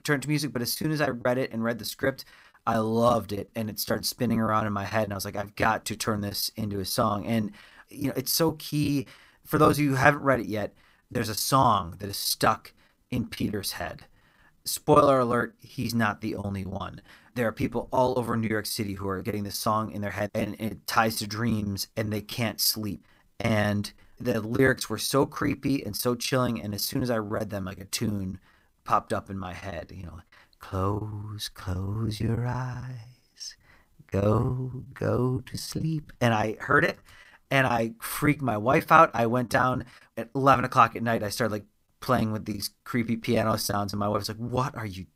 turn to music, but as soon as I read it and read the script, I loved it and it started spinning around in my head and I was like, I've got to turn this into a song. And you know, it's so key for those of you who haven't read it yet. There's a song that is stuck in Peter's head. Spoiler alert, he's not the only one. There are people all over New York City who are getting this song in their head and it ties to dreams and they can't sleep. And the lyrics were so creepy and so chilling. And as soon as I read them, like a tune popped up in my head you know, close, close your eyes, go, go to sleep. And I heard it and i freaked my wife out i went down at 11 o'clock at night i started like playing with these creepy piano sounds and my wife was like what are you